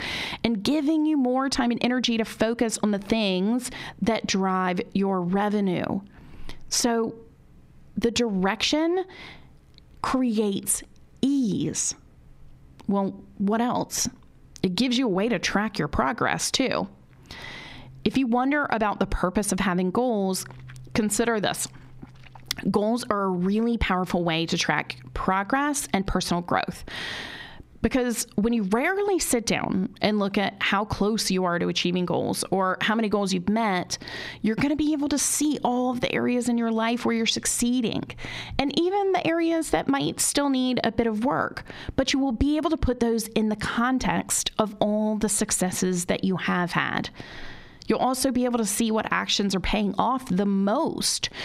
and giving you more time and energy to focus on the things that drive your revenue. So, the direction creates ease. Well, what else? It gives you a way to track your progress too. If you wonder about the purpose of having goals, consider this. Goals are a really powerful way to track progress and personal growth. Because when you rarely sit down and look at how close you are to achieving goals or how many goals you've met, you're going to be able to see all of the areas in your life where you're succeeding and even the areas that might still need a bit of work. But you will be able to put those in the context of all the successes that you have had. You'll also be able to see what actions are paying off the most.